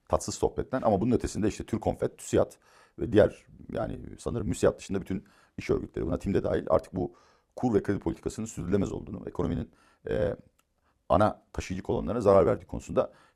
tatsız sohbetten ama bunun ötesinde işte Türk Konfet, TÜSİAD ve diğer yani sanırım MÜSİAD dışında bütün iş örgütleri buna tim de dahil artık bu kur ve kredi politikasının sürdürülemez olduğunu, ekonominin e, ana taşıyıcı kolonlarına zarar verdiği konusunda